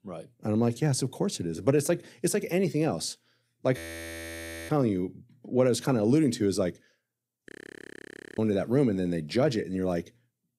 right and i'm like yes of course it is but it's like it's like anything else like telling you what i was kind of alluding to is like people into that room and then they judge it and you're like